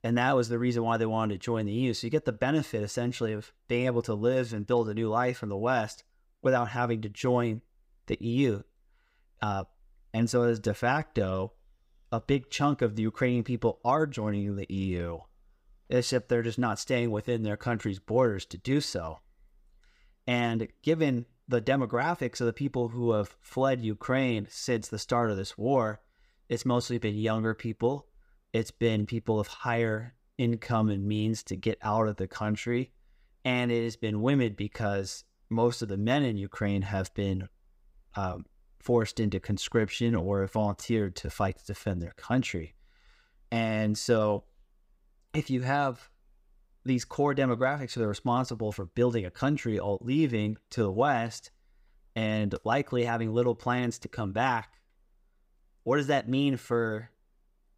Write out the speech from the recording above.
and that was the reason why they wanted to join the EU. So you get the benefit essentially of being able to live and build a new life in the West without having to join the EU, uh, and so as de facto. A big chunk of the Ukrainian people are joining the EU. Except they're just not staying within their country's borders to do so. And given the demographics of the people who have fled Ukraine since the start of this war, it's mostly been younger people. It's been people of higher income and means to get out of the country. And it has been women because most of the men in Ukraine have been um Forced into conscription or volunteered to fight to defend their country, and so if you have these core demographics who are responsible for building a country all leaving to the west and likely having little plans to come back, what does that mean for